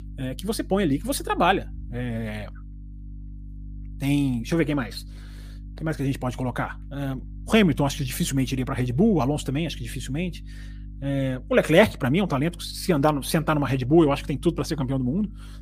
é, que você põe ali que você trabalha é, tem deixa eu ver quem mais quem mais que a gente pode colocar é, o hamilton acho que dificilmente iria para a red bull o alonso também acho que dificilmente é, o leclerc para mim é um talento se andar sentar se numa red bull eu acho que tem tudo para ser campeão do mundo